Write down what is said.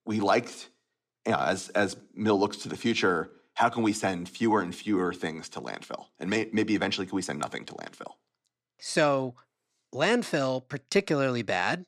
we liked, you yeah, know, as, as Mill looks to the future. How can we send fewer and fewer things to landfill? And may, maybe eventually can we send nothing to landfill. So landfill, particularly bad